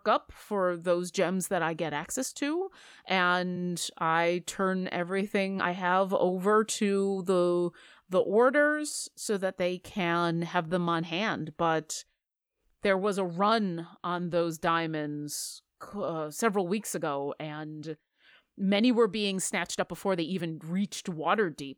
for those gems that I get access to, and I turn everything I have over to the, the orders so that they can have them on hand. But there was a run on those diamonds uh, several weeks ago, and many were being snatched up before they even reached water